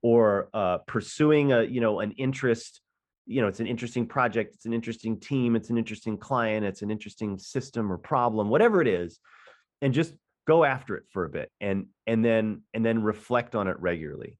or uh, pursuing a you know an interest you know, it's an interesting project. It's an interesting team. It's an interesting client. It's an interesting system or problem, whatever it is, and just go after it for a bit, and and then and then reflect on it regularly.